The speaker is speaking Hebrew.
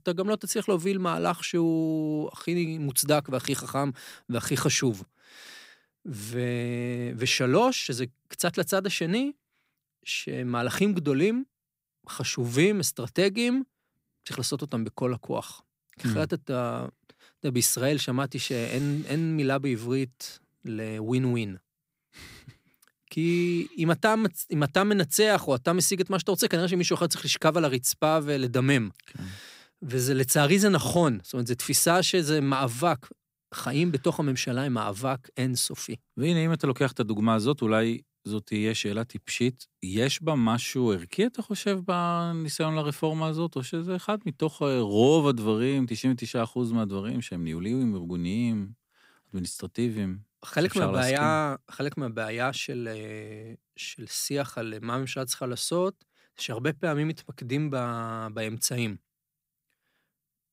גם לא תצליח להוביל מהלך שהוא הכי מוצדק והכי חכם והכי חשוב. ו... ושלוש, שזה קצת לצד השני, שמהלכים גדולים, חשובים, אסטרטגיים, צריך לעשות אותם בכל הכוח. אחרת אתה, אתה יודע, בישראל שמעתי שאין מילה בעברית לווין ווין. כי אם אתה, אם אתה מנצח או אתה משיג את מה שאתה רוצה, כנראה שמישהו אחר צריך לשכב על הרצפה ולדמם. כן. ולצערי זה נכון, זאת אומרת, זו תפיסה שזה מאבק. חיים בתוך הממשלה הם מאבק אינסופי. והנה, אם אתה לוקח את הדוגמה הזאת, אולי זאת תהיה שאלה טיפשית. יש בה משהו ערכי, אתה חושב, בניסיון לרפורמה הזאת, או שזה אחד מתוך רוב הדברים, 99% מהדברים שהם ניהולים, ארגוניים, אדמיניסטרטיביים? חלק מהבעיה, חלק מהבעיה של, של שיח על מה הממשלה צריכה לעשות, זה שהרבה פעמים מתפקדים באמצעים.